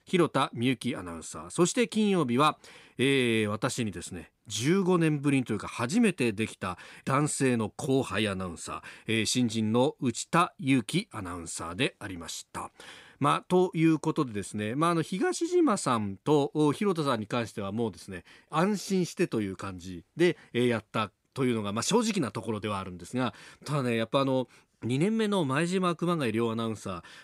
広田美幸アナウンサーそして金曜日は、えー、私にですね15年ぶりにというか初めてできた男性の後輩アナウンサー、えー、新人の内田祐希アナウンサーでありました。と、まあ、ということでですね、まあ、あの東島さんと広田さんに関してはもうですね安心してという感じでやったというのが、まあ、正直なところではあるんですがただねやっぱあの2年目の前島熊谷両アナウンサ